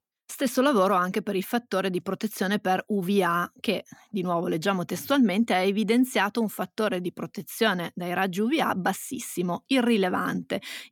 Stesso lavoro anche per il fattore di protezione per UVA, che, di nuovo leggiamo testualmente, ha evidenziato un fattore di protezione dai raggi UVA bassissimo, irrilevante.